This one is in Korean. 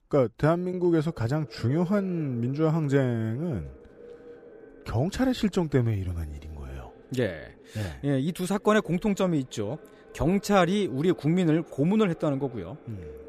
대한민국에서 가장 중요한 민주화 항쟁은 경찰의 실정 때문에 일어난 일인 거예요. 예, 네. 예 이두 사건의 공통점이 있죠. 경찰이 우리 국민을 고문을 했다는 거고요. 음.